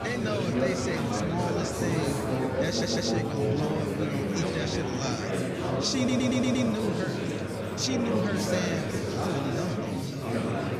know if they say the smallest thing that shit gonna blow up we gonna eat that shit alive she knew her she knew her saying well i really don't though